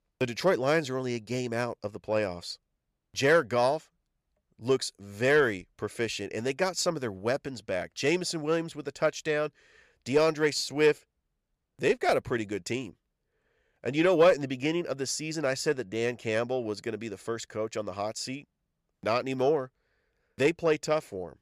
The Detroit Lions are only a game out of the playoffs. Jared Goff looks very proficient and they got some of their weapons back. Jamison Williams with a touchdown. DeAndre Swift, they've got a pretty good team. And you know what? In the beginning of the season, I said that Dan Campbell was going to be the first coach on the hot seat not anymore they play tough for him